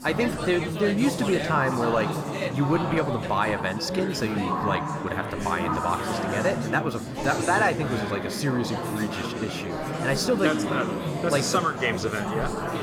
I think there there used to be a time where like you wouldn't be able to buy event skin, so you like would have to buy into boxes to get it, and that was a that, that I think was like a serious egregious issue. And I still think that's, um, that's like, the that's the Summer Games event. Yeah.